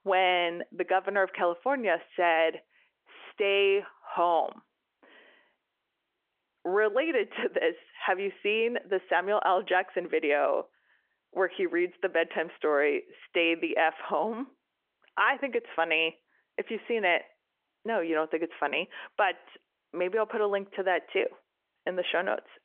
when the governor of California said, stay home. Related to this, have you seen the Samuel L Jackson video where he reads the bedtime story Stay the F Home? I think it's funny. If you've seen it, no, you don't think it's funny, but maybe I'll put a link to that too in the show notes